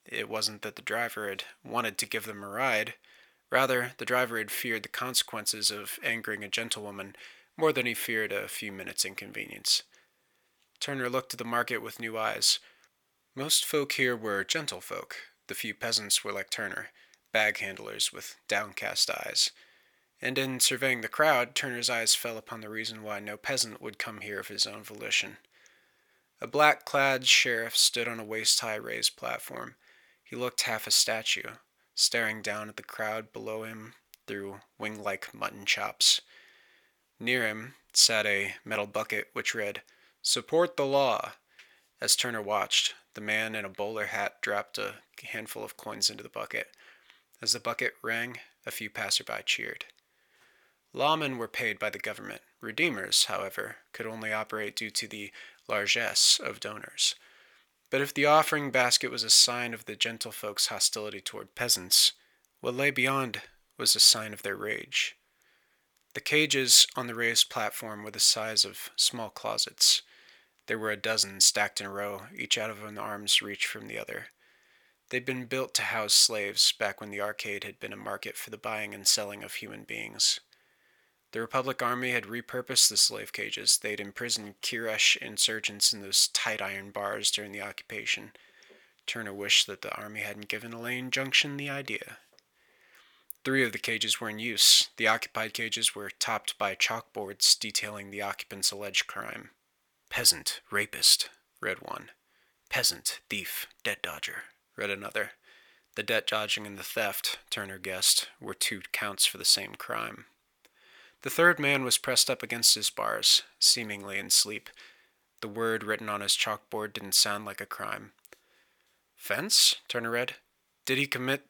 it wasn't that the driver had wanted to give them a ride rather the driver had feared the consequences of angering a gentlewoman more than he feared a few minutes inconvenience turner looked at the market with new eyes most folk here were gentlefolk. The few peasants were like Turner, bag handlers with downcast eyes. And in surveying the crowd, Turner's eyes fell upon the reason why no peasant would come here of his own volition. A black clad sheriff stood on a waist high raised platform. He looked half a statue, staring down at the crowd below him through wing like mutton chops. Near him sat a metal bucket which read Support the law. As Turner watched, the man in a bowler hat dropped a a handful of coins into the bucket. As the bucket rang, a few passerby cheered. Lawmen were paid by the government. Redeemers, however, could only operate due to the largesse of donors. But if the offering basket was a sign of the gentlefolk's hostility toward peasants, what lay beyond was a sign of their rage. The cages on the raised platform were the size of small closets. There were a dozen stacked in a row, each out of an arm's reach from the other. They'd been built to house slaves back when the arcade had been a market for the buying and selling of human beings the Republic Army had repurposed the slave cages they'd imprisoned Kirish insurgents in those tight iron bars during the occupation Turner wished that the army hadn't given Elaine Junction the idea Three of the cages were in use the occupied cages were topped by chalkboards detailing the occupants' alleged crime peasant rapist red one peasant thief dead dodger Read another. The debt dodging and the theft, Turner guessed, were two counts for the same crime. The third man was pressed up against his bars, seemingly in sleep. The word written on his chalkboard didn't sound like a crime. Fence? Turner read. Did he commit